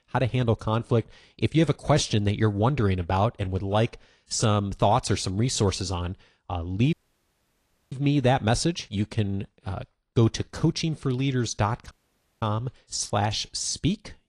how to handle conflict. If you have a question that you're wondering about and would like some thoughts or some resources on, uh, leave me that message. You can uh, go to coachingforleaders.com/speak. slash